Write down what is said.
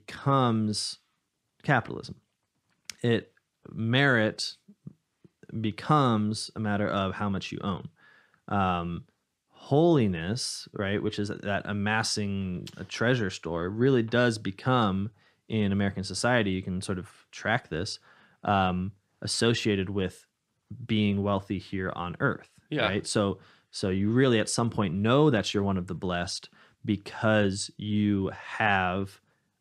capitalism. It merit becomes a matter of how much you own. Um, holiness, right, which is that amassing a treasure store, really does become in American society, you can sort of track this um, associated with being wealthy here on earth, yeah right so, so you really at some point know that you're one of the blessed because you have